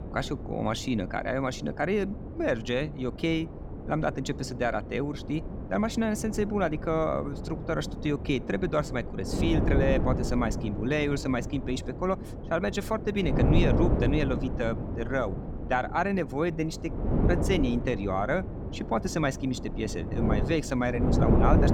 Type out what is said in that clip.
ca și o mașină care are o mașină care merge, e ok, l-am dat începe să dea rateuri, știi? Dar mașina în esență e bună, adică structura și totul e ok, trebuie doar să mai cureți filtrele, poate să mai schimbi uleiul, să mai schimbi pe aici, pe acolo și ar merge foarte bine, că nu e ruptă, nu e lovită rău, dar are nevoie de niște curățenie interioară și poate să mai schimbi niște piese mai vechi, să mai renunți la un alt